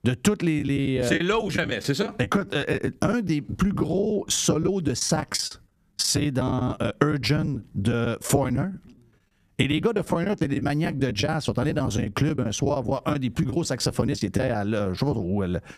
de toutes les. les euh... C'est là ou jamais, c'est ça? Écoute, euh, un des plus gros solos de sax. C'est dans euh, Urgent de Foreigner. Et les gars de Foreigner, étaient des maniaques de jazz, sont allés dans un club un soir, voir un des plus gros saxophonistes qui était à, je sais pas, où, à l-